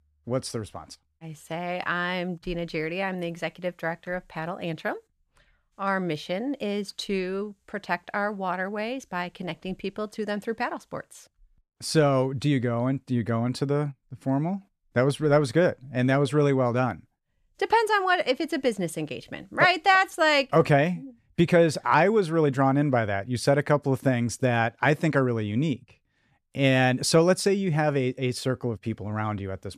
What's the response? I say, "I'm Dina Jardy. I'm the executive director of Paddle Antrim. Our mission is to protect our waterways by connecting people to them through paddle sports." So, do you go and do you go into the, the formal? That was that was good, and that was really well done. Depends on what if it's a business engagement, right? Oh, That's like okay, because I was really drawn in by that. You said a couple of things that I think are really unique. And so let's say you have a, a circle of people around you at this